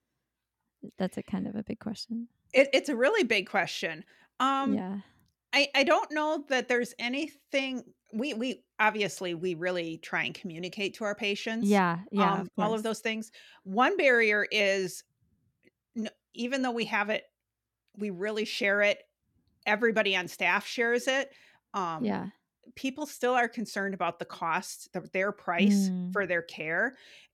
that's a kind of a big question it, it's a really big question um, yeah. I I don't know that there's anything we we obviously we really try and communicate to our patients. Yeah, yeah, um, of all course. of those things. One barrier is n- even though we have it, we really share it, everybody on staff shares it. Um yeah. people still are concerned about the cost, the, their price mm-hmm. for their care.